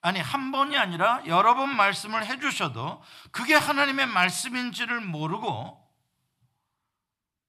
아니, 한 번이 아니라 여러 번 말씀을 해 주셔도, 그게 하나님의 말씀인지를 모르고,